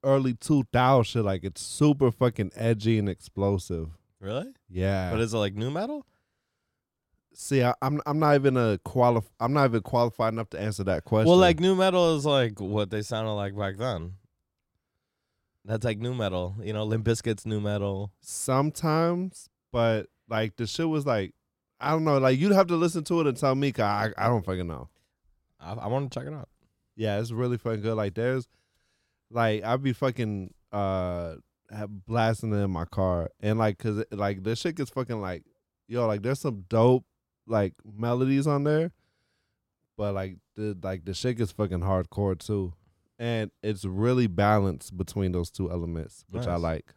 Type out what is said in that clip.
early 2000 shit like it's super fucking edgy and explosive really yeah but is it like new metal see I, i'm I'm not even a qual. i'm not even qualified enough to answer that question well like new metal is like what they sounded like back then that's like new metal, you know, Limp Bizkit's new metal. Sometimes, but like the shit was like, I don't know. Like you'd have to listen to it and tell me, cause I, I don't fucking know. I, I want to check it out. Yeah, it's really fucking good. Like there's, like I'd be fucking, uh, have blasting it in my car and like cause it, like the shit is fucking like, yo, like there's some dope like melodies on there, but like the like the shit is fucking hardcore too. And it's really balanced between those two elements, which nice. I like.